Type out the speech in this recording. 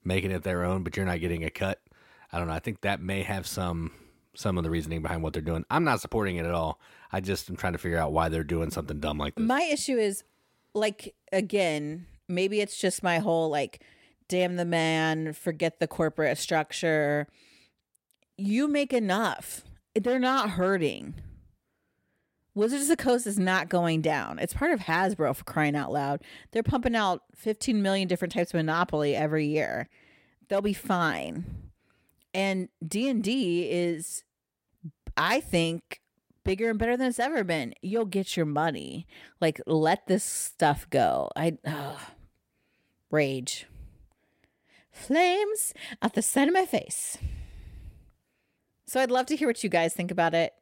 making it their own, but you're not getting a cut. I don't. know, I think that may have some some of the reasoning behind what they're doing. I'm not supporting it at all. I just am trying to figure out why they're doing something dumb like this. My issue is, like, again, maybe it's just my whole, like, damn the man, forget the corporate structure. You make enough. They're not hurting. Wizards of the Coast is not going down. It's part of Hasbro, for crying out loud. They're pumping out 15 million different types of Monopoly every year. They'll be fine. And D&D is i think bigger and better than it's ever been you'll get your money like let this stuff go i ugh, rage flames at the side of my face so i'd love to hear what you guys think about it